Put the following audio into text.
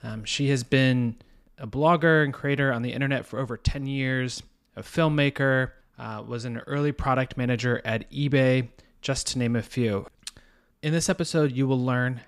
Um, she has been a blogger and creator on the internet for over 10 years, a filmmaker, uh, was an early product manager at eBay, just to name a few. In this episode, you will learn